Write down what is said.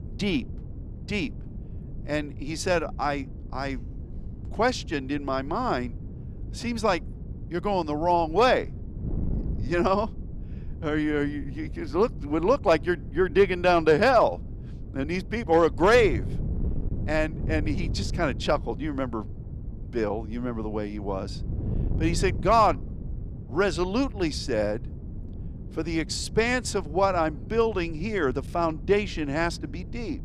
deep, deep." And he said, "I I." questioned in my mind, seems like you're going the wrong way. You know? Or you you, you just look would look like you're you're digging down to hell and these people are a grave. And and he just kind of chuckled. You remember Bill, you remember the way he was. But he said, God resolutely said, for the expanse of what I'm building here, the foundation has to be deep.